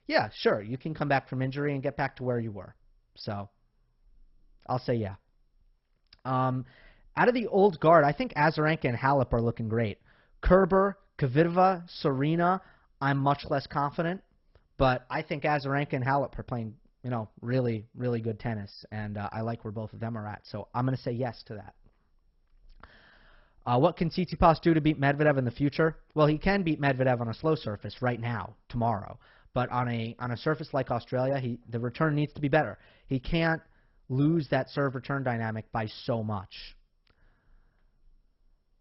yeah sure you can come back from injury and get back to where you were so i'll say yeah um, out of the old guard i think azarenka and hallep are looking great kerber Kavita, Serena, I'm much less confident, but I think Azarenka and Halep are playing, you know, really, really good tennis, and uh, I like where both of them are at. So I'm going to say yes to that. Uh, what can tt Pass do to beat Medvedev in the future? Well, he can beat Medvedev on a slow surface right now, tomorrow, but on a on a surface like Australia, he the return needs to be better. He can't lose that serve return dynamic by so much.